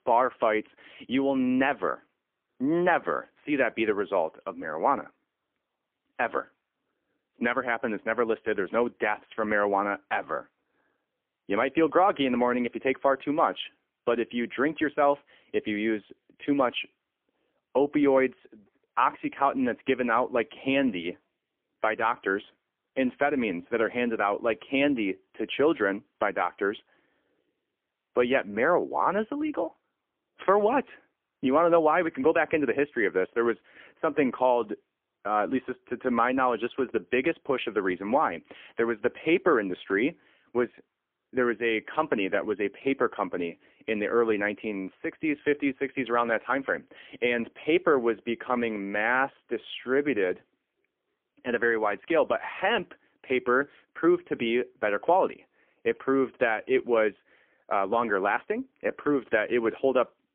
bar fights. You will never, never see that be the result of marijuana. Ever. It's never happened, it's never listed. There's no deaths from marijuana, ever. You might feel groggy in the morning if you take far too much, but if you drink yourself, if you use too much opioids, Oxycontin that's given out like candy by doctors, amphetamines that are handed out like candy to children by doctors, but yet marijuana is illegal? For what? You wanna know why? We can go back into the history of this. There was something called, uh, at least this, to, to my knowledge, this was the biggest push of the reason why. There was the paper industry, was there was a company that was a paper company in the early 1960s 50s 60s around that time frame and paper was becoming mass distributed at a very wide scale but hemp paper proved to be better quality it proved that it was uh, longer lasting it proved that it would hold up